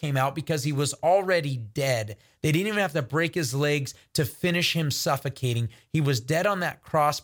out because he was already dead. They didn't even have to break his legs to finish him suffocating. He was dead on that cross